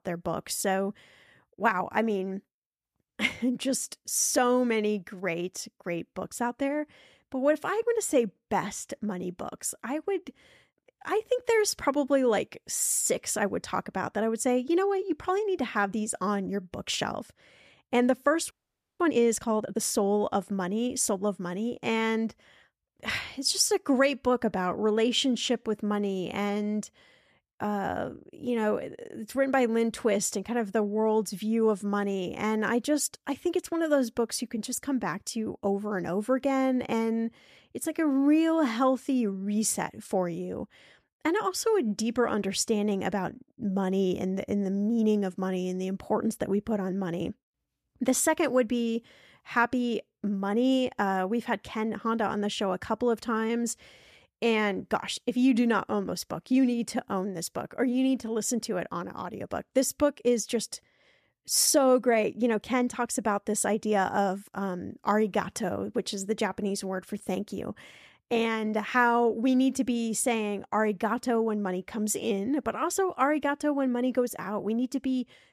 their books. So, wow, I mean, just so many great, great books out there. But what if I were to say best money books? I would, I think there's probably like six I would talk about that I would say, you know what, you probably need to have these on your bookshelf and the first one is called the soul of money soul of money and it's just a great book about relationship with money and uh, you know it's written by lynn twist and kind of the world's view of money and i just i think it's one of those books you can just come back to over and over again and it's like a real healthy reset for you and also a deeper understanding about money and the, and the meaning of money and the importance that we put on money the second would be happy money uh, we've had ken honda on the show a couple of times and gosh if you do not own this book you need to own this book or you need to listen to it on an audiobook this book is just so great you know ken talks about this idea of um, arigato which is the japanese word for thank you and how we need to be saying arigato when money comes in but also arigato when money goes out. We need to be